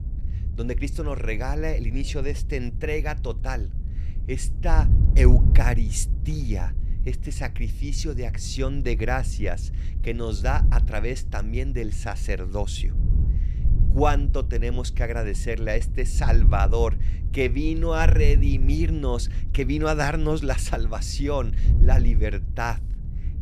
donde Cristo nos regala el inicio de esta entrega total, esta Eucaristía, este sacrificio de acción de gracias que nos da a través también del sacerdocio. ¿Cuánto tenemos que agradecerle a este Salvador que vino a redimirnos, que vino a darnos la salvación, la libertad